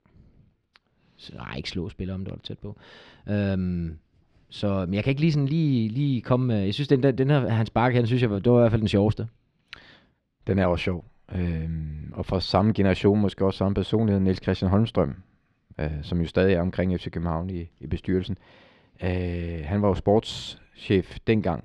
nej, ikke slå spillere, om det var tæt på. Øh, så, men jeg kan ikke ligesom lige, sådan lige, komme med, jeg synes, den, den her, hans bakke her, synes jeg, det var i hvert fald den sjoveste. Den er også sjov. Øh, og fra samme generation, måske også samme personlighed, Nils Christian Holmstrøm, øh, som jo stadig er omkring FC København i, i bestyrelsen. Uh, han var jo sportschef dengang